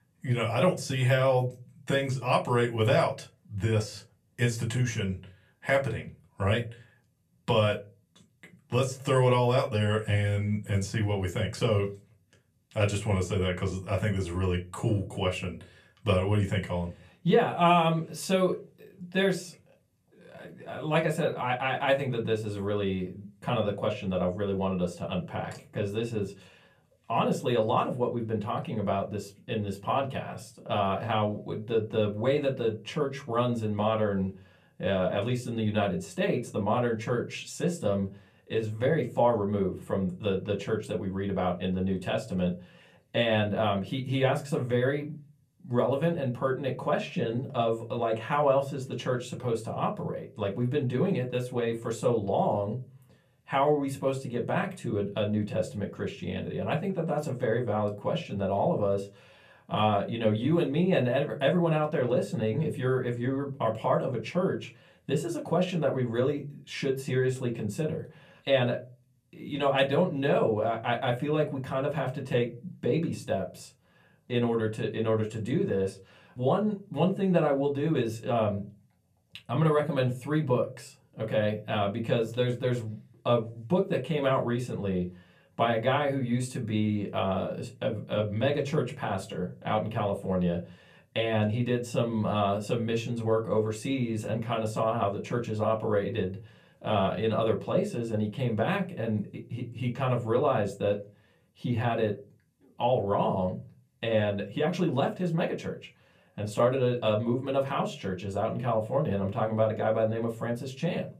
you know, I don't see how things operate without this institution happening, right? But. Let's throw it all out there and and see what we think. So I just want to say that because I think this is a really cool question. but what do you think, Colin? Yeah, um, so there's like I said, I, I think that this is really kind of the question that i really wanted us to unpack because this is honestly, a lot of what we've been talking about this in this podcast, uh, how the the way that the church runs in modern, uh, at least in the United States, the modern church system, is very far removed from the the church that we read about in the New Testament, and um, he he asks a very relevant and pertinent question of like how else is the church supposed to operate? Like we've been doing it this way for so long, how are we supposed to get back to a, a New Testament Christianity? And I think that that's a very valid question that all of us, uh, you know, you and me and ev- everyone out there listening, if you're if you are part of a church. This is a question that we really should seriously consider, and you know I don't know. I, I feel like we kind of have to take baby steps in order to in order to do this. One one thing that I will do is um, I'm going to recommend three books. Okay, uh, because there's there's a book that came out recently by a guy who used to be uh, a, a mega church pastor out in California. And he did some uh, some missions work overseas and kind of saw how the churches operated uh, in other places. And he came back and he, he kind of realized that he had it all wrong. And he actually left his megachurch and started a, a movement of house churches out in California. And I'm talking about a guy by the name of Francis Chan.